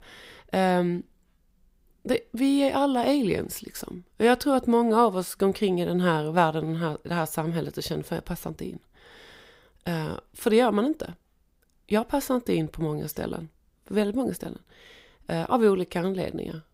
Um, det, vi är alla aliens liksom. Och jag tror att många av oss går omkring i den här världen, i det här samhället och känner för att jag passar inte in. Uh, för det gör man inte. Jag passar inte in på många ställen, på väldigt många ställen. Uh, av olika anledningar.